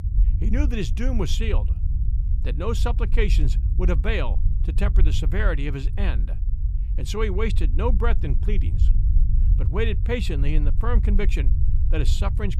He knew that his doom was sealed, that no supplications would avail to temper the severity of his end, and so he wasted no breath in pleadings, but waited patiently in the firm conviction that his sufferings